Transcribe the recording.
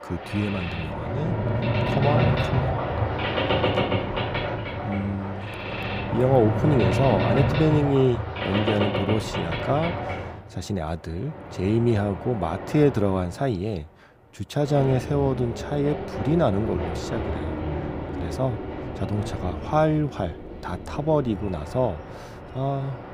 그 뒤에 만든 영화는 커먼 커먼입니다. 음. 이 영화 오프닝에서 아네트 베닝이 연기하는 도로시아가 자신의 아들 제이미하고 마트에 들어간 사이에 주차장에 세워둔 차에 불이 나는 걸로 시작을 해요. 그래서 자동차가 활활 다 타버리고 나서 아,